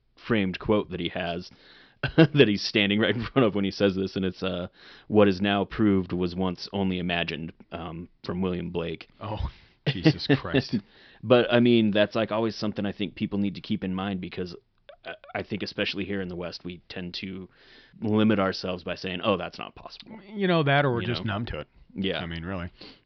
framed quote that he has that he's standing right in front of when he says this. And it's uh, what is now proved was once only imagined um, from William Blake. Oh, Jesus Christ. but I mean, that's like always something I think people need to keep in mind because I think, especially here in the West, we tend to limit ourselves by saying oh that's not possible you know that or you we're know? just numb to it yeah i mean really